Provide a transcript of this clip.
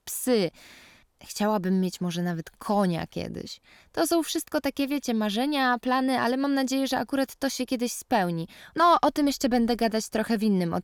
psy. Chciałabym mieć może nawet konia kiedyś. To są wszystko takie, wiecie, marzenia, plany, ale mam nadzieję, że akurat to się kiedyś spełni. No o tym jeszcze będę gadać trochę w innym